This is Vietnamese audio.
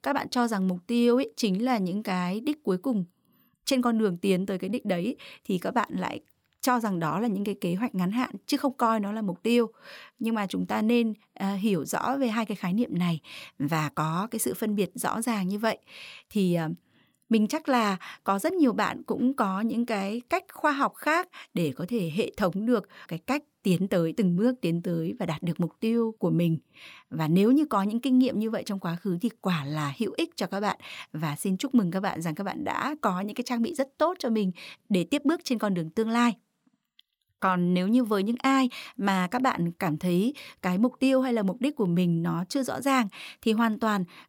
các bạn cho rằng mục tiêu chính là những cái đích cuối cùng trên con đường tiến tới cái đích đấy thì các bạn lại cho rằng đó là những cái kế hoạch ngắn hạn chứ không coi nó là mục tiêu nhưng mà chúng ta nên uh, hiểu rõ về hai cái khái niệm này và có cái sự phân biệt rõ ràng như vậy thì uh, mình chắc là có rất nhiều bạn cũng có những cái cách khoa học khác để có thể hệ thống được cái cách tiến tới từng bước tiến tới và đạt được mục tiêu của mình. Và nếu như có những kinh nghiệm như vậy trong quá khứ thì quả là hữu ích cho các bạn. Và xin chúc mừng các bạn rằng các bạn đã có những cái trang bị rất tốt cho mình để tiếp bước trên con đường tương lai. Còn nếu như với những ai mà các bạn cảm thấy cái mục tiêu hay là mục đích của mình nó chưa rõ ràng thì hoàn toàn